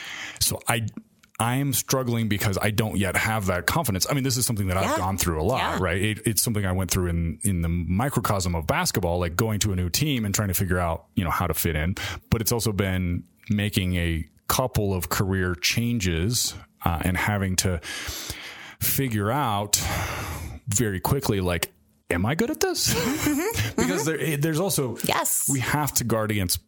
So, I i'm struggling because i don't yet have that confidence i mean this is something that yeah. i've gone through a lot yeah. right it, it's something i went through in, in the microcosm of basketball like going to a new team and trying to figure out you know how to fit in but it's also been making a couple of career changes uh, and having to figure out very quickly like am i good at this mm-hmm. Mm-hmm. because there, there's also yes we have to guard against